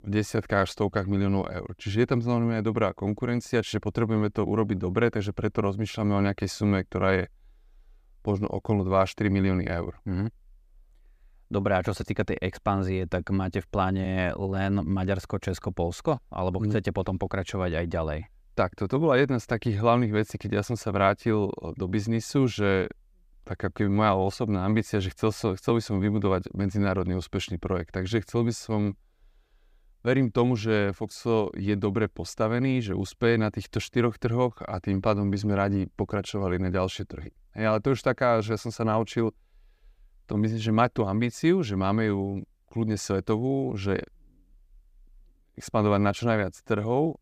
v desiatkách až stovkách miliónov eur. Čiže je tam znamená aj dobrá konkurencia, čiže potrebujeme to urobiť dobre, takže preto rozmýšľame o nejakej sume, ktorá je možno okolo 2 až 3 milióny eur. Mm-hmm. Dobre, a čo sa týka tej expanzie, tak máte v pláne len Maďarsko, Česko, Polsko, alebo chcete potom pokračovať aj ďalej? Tak, to, to bola jedna z takých hlavných vecí, keď ja som sa vrátil do biznisu, že taká, ako je moja osobná ambícia, že chcel, som, chcel by som vybudovať medzinárodný úspešný projekt. Takže chcel by som, verím tomu, že Foxo je dobre postavený, že úspeje na týchto štyroch trhoch a tým pádom by sme radi pokračovali na ďalšie trhy. He, ale to už taká, že som sa naučil to myslím, že mať tú ambíciu, že máme ju kľudne svetovú, že expandovať na čo najviac trhov,